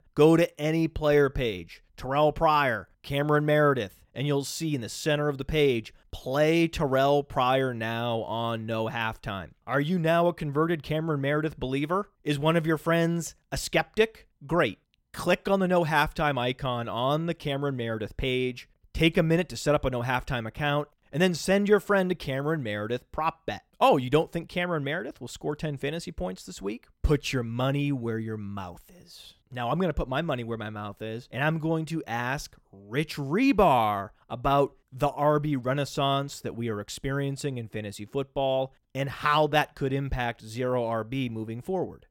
Go to any player page, Terrell Pryor, Cameron Meredith, and you'll see in the center of the page play Terrell Pryor now on No Halftime. Are you now a converted Cameron Meredith believer? Is one of your friends a skeptic? Great. Click on the No Halftime icon on the Cameron Meredith page. Take a minute to set up a No Halftime account. And then send your friend a Cameron Meredith prop bet. Oh, you don't think Cameron Meredith will score 10 fantasy points this week? Put your money where your mouth is. Now, I'm going to put my money where my mouth is, and I'm going to ask Rich Rebar about the RB renaissance that we are experiencing in fantasy football and how that could impact Zero RB moving forward.